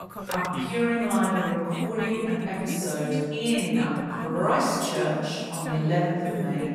appearing live and recording an episode in Christchurch on the 11th of May,